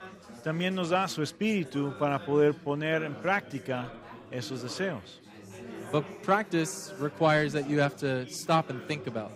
También nos da su espíritu para poder poner en práctica esos deseos. But practice requires that you have to stop and think about